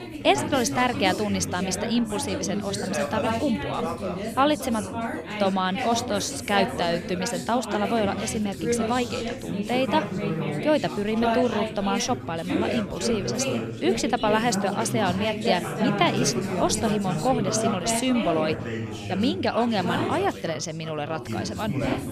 Ensin olisi tärkeää tunnistaa, mistä impulsiivisen ostamisen tarve kumpuaa. Hallitsemat, ostos ostoskäyttäytymisen taustalla voi olla esimerkiksi vaikeita tunteita, joita pyrimme turruttamaan shoppailemalla impulsiivisesti. Yksi tapa lähestyä asiaa on miettiä, mitä ist- ostohimon kohde sinulle symboloi ja minkä ongelman ajattelen sen minulle ratkaisevan.